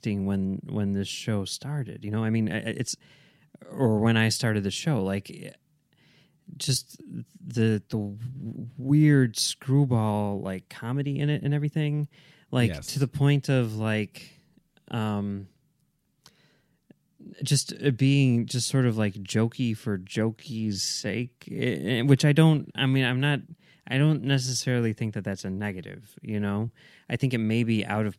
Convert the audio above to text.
when when this show started you know i mean it's or when i started the show like just the the weird screwball like comedy in it and everything like yes. to the point of like, um, just being just sort of like jokey for jokey's sake, which I don't. I mean, I'm not. I don't necessarily think that that's a negative. You know, I think it may be out of